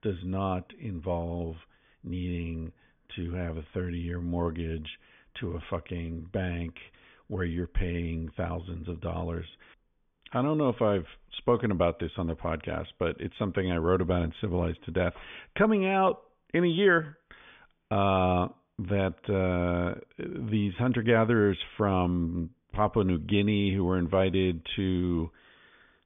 does not involve needing to have a 30 year mortgage to a fucking bank where you're paying thousands of dollars. I don't know if I've spoken about this on the podcast, but it's something I wrote about in Civilized to Death. Coming out in a year, uh, that uh, these hunter gatherers from Papua New Guinea who were invited to.